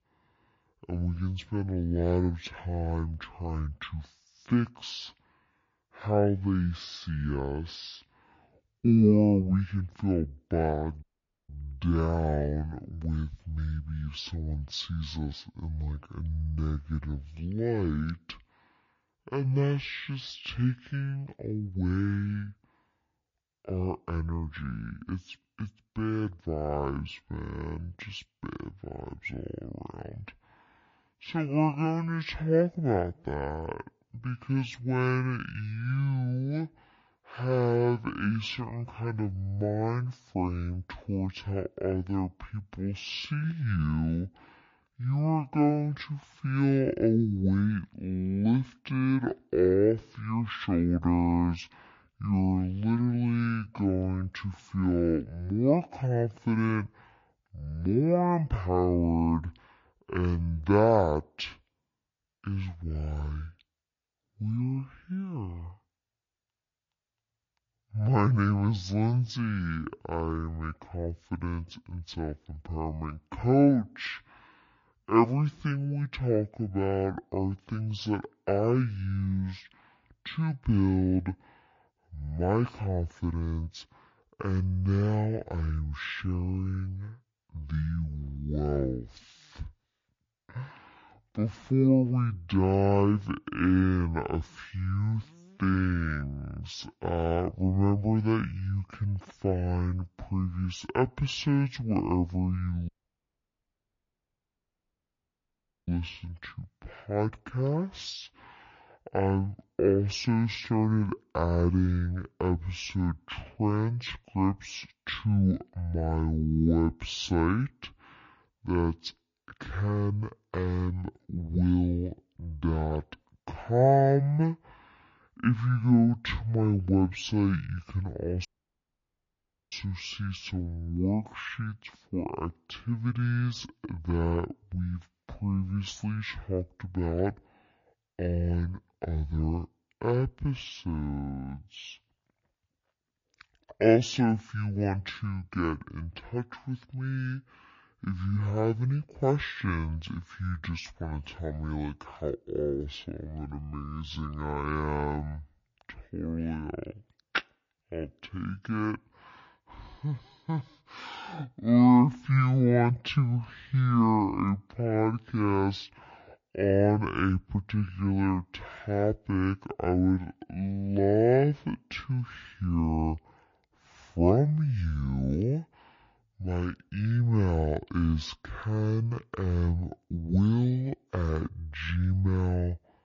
And we can spend a lot of time trying to fix how they see us or we can feel bogged down with maybe if someone sees us in like a negative light and that's just taking away our energy. It's it's bad vibes, man, just bad vibes all around. So we're going to talk about that because when you have a certain kind of mind frame towards how other people see you, you are going to feel a weight lifted off your shoulders. You're literally going to feel more confident, more empowered, and that is why we are here. My name is Lindsay. I am a confidence and self empowerment coach. Everything we talk about are things that I used to build my confidence. And now I am sharing the wealth. Before we dive in, a few things. Uh, remember that you can find previous episodes wherever you listen to podcasts. I've also started adding episode transcripts to my website. That's KenMWill.com. If you go to my website, you can also see some worksheets for activities that we've previously talked about on other episodes. Also, if you want to get in touch with me, if you have any questions, if you just want to tell me like how awesome and amazing I am, totally, I'll, I'll take it. or if you want to hear a podcast on a particular topic, I would love to hear from you my email is kenmwill at